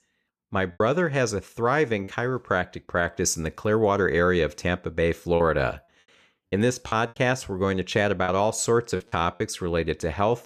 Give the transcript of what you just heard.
My brother has a thriving chiropractic practice in the Clearwater area of Tampa Bay, Florida. In this podcast, we're going to chat about all sorts of topics related to health,